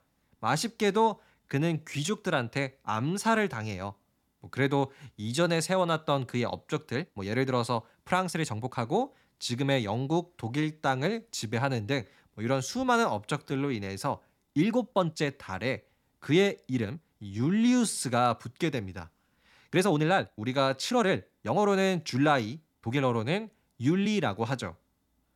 아쉽게도 그는 귀족들한테 암살을 당해요. 그래도 이전에 세워놨던 그의 업적들 뭐 예를 들어서 프랑스를 정복하고 지금의 영국 독일 땅을 지배하는 등뭐 이런 수많은 업적들로 인해서 일곱 번째 달에 그의 이름 율리우스가 붙게 됩니다. 그래서 오늘날 우리가 7월을 영어로는 줄라이 독일어로는 율리라고 하죠.